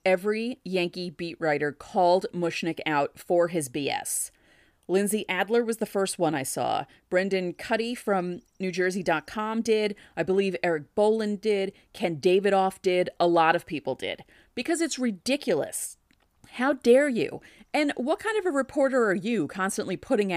every Yankee beat writer called Mushnick out for his BS. Lindsay Adler was the first one I saw. Brendan Cuddy from NewJersey.com did. I believe Eric Boland did. Ken Davidoff did. A lot of people did. Because it's ridiculous. How dare you? And what kind of a reporter are you constantly putting